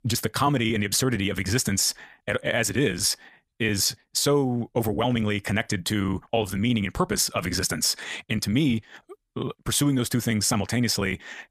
just the comedy and the absurdity of existence as it is is so overwhelmingly connected to all of the meaning and purpose of existence. And to me, pursuing those two things simultaneously